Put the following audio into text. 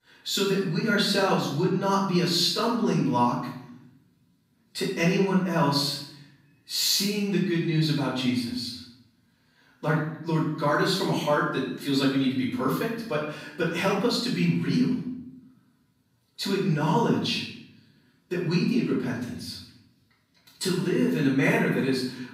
so that we ourselves would not be a stumbling block to anyone else seeing the good news about Jesus? Lord, Lord, guard us from a heart that feels like we need to be perfect, but, but help us to be real, to acknowledge that we need repentance, to live in a manner that is